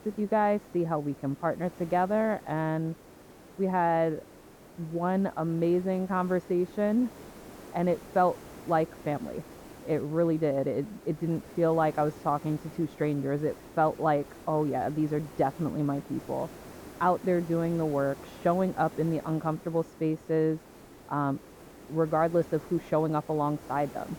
with you guys, see how we can partner together." And we had one amazing conversation and it felt like family it really did it it didn't feel like i was talking to two strangers it felt like oh yeah these are definitely my people out there doing the work showing up in the uncomfortable spaces um, regardless of who's showing up alongside them